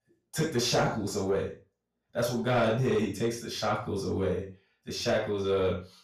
took the shackles away." That's what God did. He takes the shackles away. The shackles of uh,